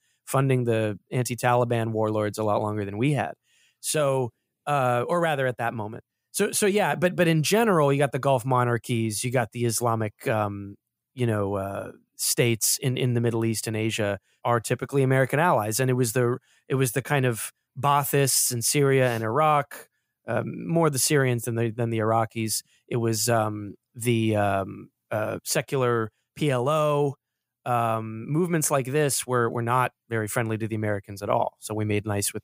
Funding the anti-Taliban warlords a lot longer than we had, so uh, or rather at that moment. So, so yeah. But but in general, you got the Gulf monarchies. You got the Islamic, um, you know, uh, states in, in the Middle East and Asia are typically American allies. And it was the it was the kind of Baathists in Syria and Iraq, um, more the Syrians than the, than the Iraqis. It was um, the um, uh, secular PLO. Um, movements like this were, were not very friendly to the Americans at all. So we made nice